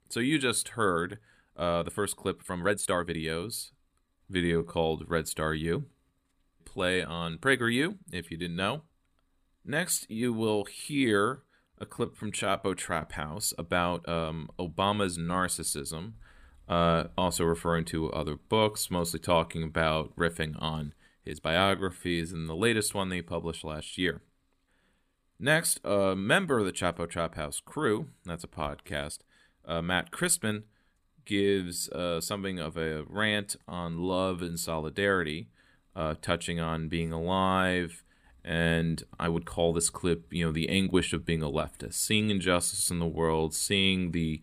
So, you just heard uh, the first clip from Red Star Videos, video called Red Star You, play on Prager You, if you didn't know. Next, you will hear a clip from Chapo Trap House about um, Obama's narcissism. Uh, also, referring to other books, mostly talking about riffing on his biographies and the latest one they published last year. Next, a member of the Chapo Chop House crew, that's a podcast, uh, Matt Crispin, gives uh, something of a rant on love and solidarity, uh, touching on being alive. And I would call this clip, you know, the anguish of being a leftist, seeing injustice in the world, seeing the